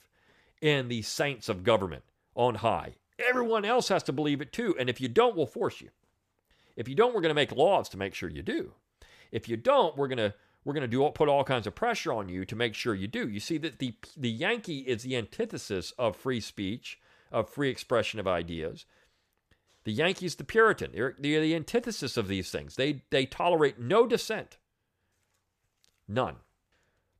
in the saints of government on high everyone else has to believe it too and if you don't we'll force you if you don't we're going to make laws to make sure you do if you don't we're going to we're going to do, put all kinds of pressure on you to make sure you do. You see that the, the Yankee is the antithesis of free speech, of free expression of ideas. The Yankee is the Puritan. They're, they're the antithesis of these things. They, they tolerate no dissent. None.